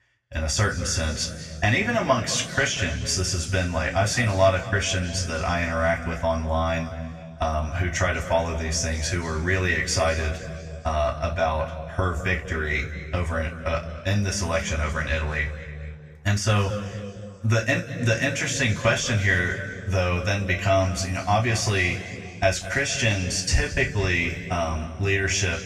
In a certain sense, and even amongst Christians, this has been like I've seen a lot of Christians that I interact with online um, who try to follow these things, who are really excited uh, about her victory over uh, in this election over in Italy. And so, the in, the interesting question here, though, then becomes: you know, obviously, as Christians, typically um, leadership